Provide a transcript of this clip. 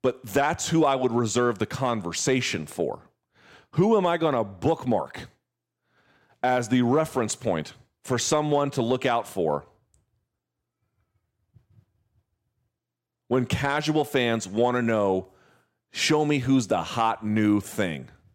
but that's who I would reserve the conversation for. Who am I going to bookmark as the reference point for someone to look out for? When casual fans want to know, show me who's the hot new thing.